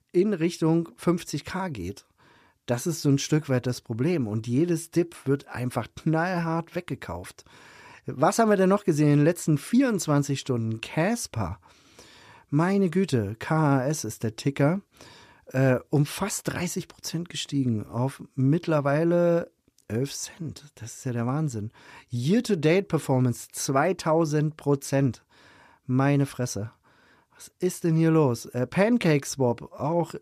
in Richtung 50k geht. Das ist so ein Stück weit das Problem. Und jedes Dip wird einfach knallhart weggekauft. Was haben wir denn noch gesehen in den letzten 24 Stunden? Casper. Meine Güte, KHS ist der Ticker, äh, um fast 30% gestiegen, auf mittlerweile 11 Cent. Das ist ja der Wahnsinn. Year-to-Date-Performance, 2000%. Meine Fresse. Was ist denn hier los? Äh, Pancake-Swap, auch